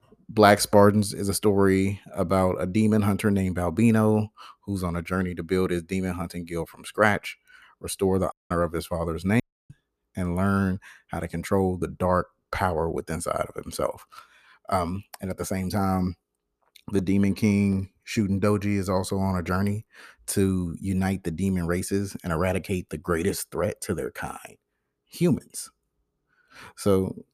Black Spartans is a story about a demon hunter named Balbino who's on a journey to build his demon hunting guild from scratch, restore the honor of his father's name, and learn how to control the dark. Power with inside of himself. Um, and at the same time, the Demon King shooting Doji is also on a journey to unite the demon races and eradicate the greatest threat to their kind humans. So,